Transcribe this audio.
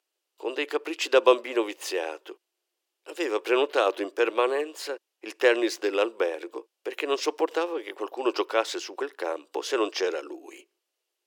con dei capricci da bambino viziato. Aveva prenotato in permanenza il tennis dell'albergo perché non sopportava che qualcuno giocasse su quel campo se non c'era lui.